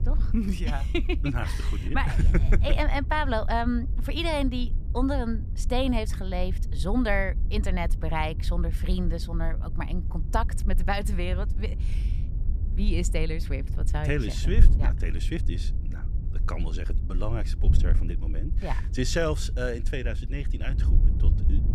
toch? Ja, een hartstikke goede idee. Maar, hey, en, en Pablo, um, voor iedereen die. Onder een steen heeft geleefd zonder internetbereik, zonder vrienden, zonder ook maar in contact met de buitenwereld. Wie is Taylor Swift? Wat zou je? Taylor zeggen? Swift. Ja, nou, Taylor Swift is. Nou... Dat kan wel zeggen, het belangrijkste popster van dit moment. Ja. Ze is zelfs uh, in 2019 uitgeroepen tot